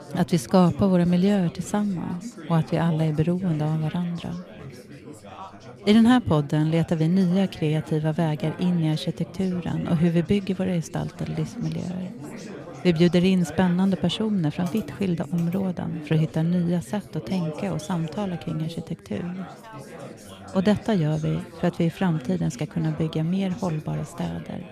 Att vi skapar våra miljöer tillsammans och att vi alla är beroende av varandra. I den här podden letar vi nya kreativa vägar in i arkitekturen och hur vi bygger våra gestaltade livsmiljöer. Vi bjuder in spännande personer från vittskilda områden för att hitta nya sätt att tänka och samtala kring arkitektur. Och Detta gör vi för att vi i framtiden ska kunna bygga mer hållbara städer